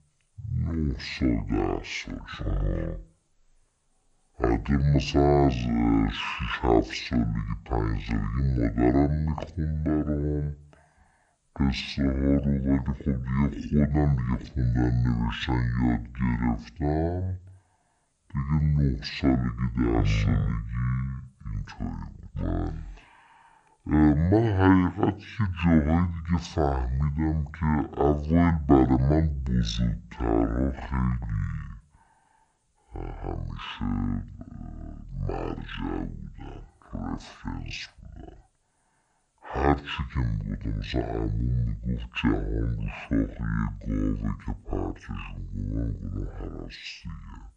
نه سال ده سال شد اها. حتی مثلا از 6 7 سالگی 5 سالگی مادرم میخوند برام قصه ها رو ولی خب دیگه خودم دیگه خوندن نوشتن یاد گرفتم دیگه 9 سالگی 10 مم. سالگی اینطوری بود من حقیقت یه جاهای دیگه فهمیدم که اول برای من بزرگترها خیلی همیشه مرجع بودن رفرنس بودن هر چی که میگفت مثلا عمو میگفت جهان رو شاخ یه گاوه که پرتش میکنه من میگفتم دیگه